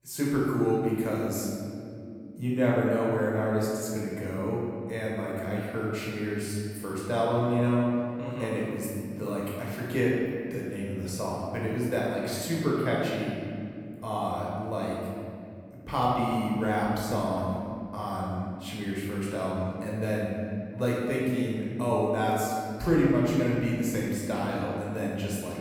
super cool because you never know where an artist is gonna go. And like, I heard Shamir's first album, you know, mm-hmm. and it was the, like, I forget the name of the song, but it was that like super catchy, uh, like poppy rap song on Shamir's first album. And then, like, thinking, oh, that's pretty much going to be the same style. And then just